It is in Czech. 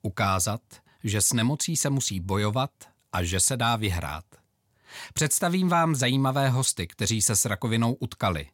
ukázat, že s nemocí se musí bojovat a že se dá vyhrát. Představím vám zajímavé hosty, kteří se s rakovinou utkali.